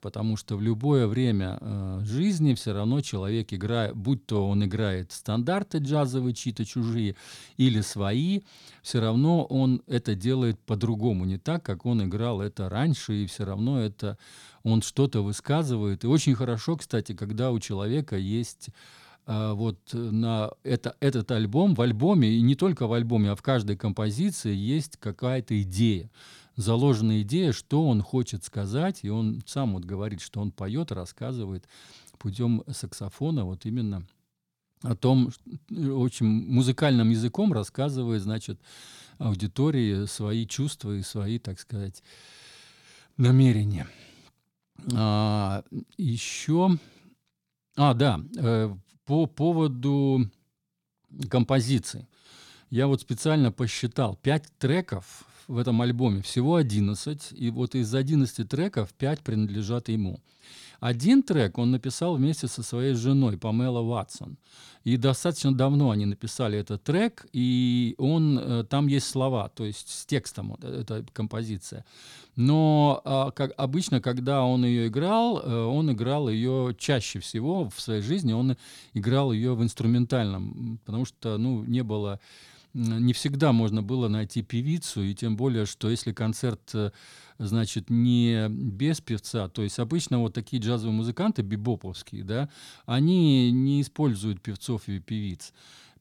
потому что в любое время э, жизни все равно человек играет, будь то он играет стандарты джазовые, чьи-то чужие или свои, все равно он это делает по-другому, не так, как он играл это раньше и все равно это он что-то высказывает и очень хорошо, кстати, когда у человека есть а, вот на это этот альбом в альбоме и не только в альбоме, а в каждой композиции есть какая-то идея заложенная идея, что он хочет сказать и он сам вот говорит, что он поет, рассказывает путем саксофона вот именно о том, очень музыкальным языком рассказывая, значит, аудитории свои чувства и свои, так сказать, намерения. А, еще, а, да, по поводу композиции. Я вот специально посчитал 5 треков в этом альбоме, всего 11, и вот из 11 треков 5 принадлежат ему. Один трек он написал вместе со своей женой Памела Ватсон, и достаточно давно они написали этот трек, и он там есть слова, то есть с текстом вот, эта композиция. Но а, как обычно, когда он ее играл, он играл ее чаще всего в своей жизни он играл ее в инструментальном, потому что ну не было не всегда можно было найти певицу, и тем более, что если концерт, значит, не без певца, то есть обычно вот такие джазовые музыканты, бибоповские, да, они не используют певцов и певиц.